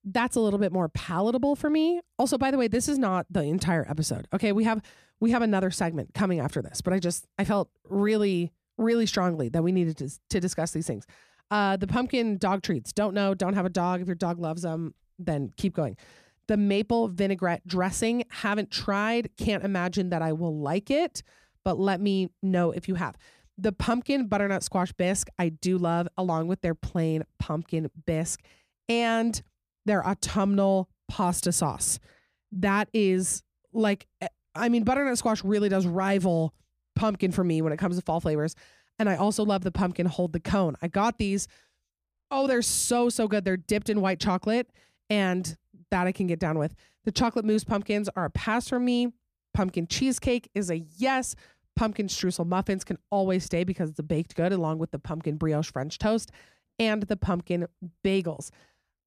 That's a little bit more palatable for me. Also, by the way, this is not the entire episode. Okay, we have we have another segment coming after this, but I just I felt really, really strongly that we needed to, to discuss these things. Uh, the pumpkin dog treats. Don't know, don't have a dog. If your dog loves them, then keep going. The maple vinaigrette dressing, haven't tried, can't imagine that I will like it, but let me know if you have. The pumpkin butternut squash bisque, I do love, along with their plain pumpkin bisque and their autumnal pasta sauce. That is like, I mean, butternut squash really does rival pumpkin for me when it comes to fall flavors. And I also love the pumpkin hold the cone. I got these. Oh, they're so, so good. They're dipped in white chocolate and that I can get down with the chocolate mousse pumpkins are a pass for me. Pumpkin cheesecake is a yes. Pumpkin streusel muffins can always stay because it's a baked good, along with the pumpkin brioche French toast and the pumpkin bagels,